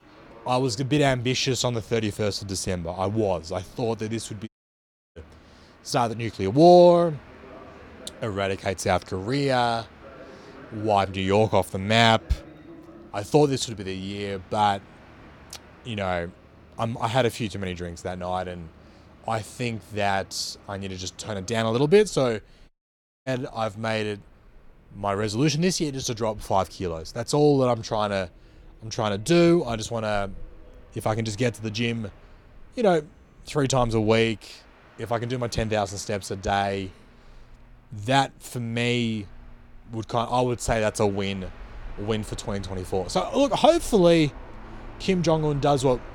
I was a bit ambitious on the 31st of December. I was. I thought that this would be start the nuclear war, eradicate South Korea, wipe New York off the map. I thought this would be the year, but, you know, I'm, I had a few too many drinks that night, and I think that I need to just turn it down a little bit. So instead, I've made it my resolution this year just to drop five kilos. That's all that I'm trying to. I'm trying to do. I just wanna if I can just get to the gym, you know, three times a week, if I can do my ten thousand steps a day, that for me would kind of, I would say that's a win, a win for 2024. So look, hopefully Kim Jong-un does what